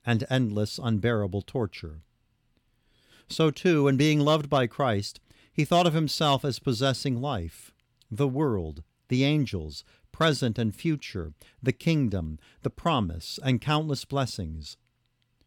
And endless, unbearable torture. So, too, in being loved by Christ, he thought of himself as possessing life, the world, the angels, present and future, the kingdom, the promise, and countless blessings.